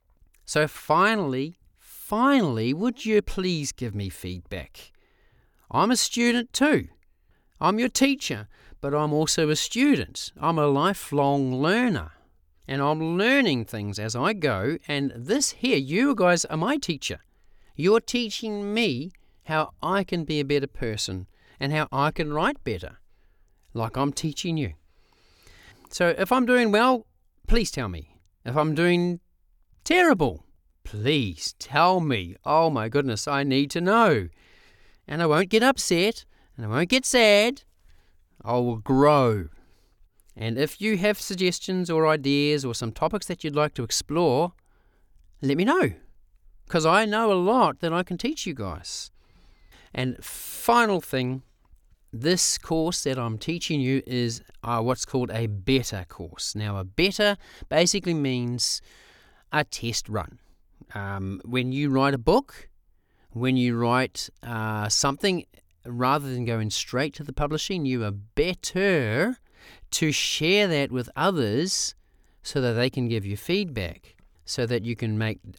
So finally, finally, would you please give me feedback? I'm a student too. I'm your teacher, but I'm also a student. I'm a lifelong learner and I'm learning things as I go. And this here, you guys are my teacher. You're teaching me how I can be a better person and how I can write better, like I'm teaching you. So, if I'm doing well, please tell me. If I'm doing terrible, please tell me. Oh my goodness, I need to know. And I won't get upset and I won't get sad. I will grow. And if you have suggestions or ideas or some topics that you'd like to explore, let me know. Because I know a lot that I can teach you guys. And final thing. This course that I'm teaching you is uh, what's called a better course. Now, a better basically means a test run. Um, when you write a book, when you write uh, something, rather than going straight to the publishing, you are better to share that with others so that they can give you feedback, so that you can make